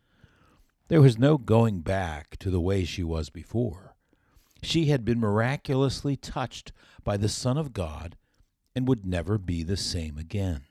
There was no going back to the way she was before. She had been miraculously touched by the Son of God and would never be the same again.